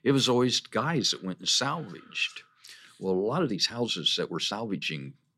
it was always guys that went and salvaged well a lot of these houses that were salvaging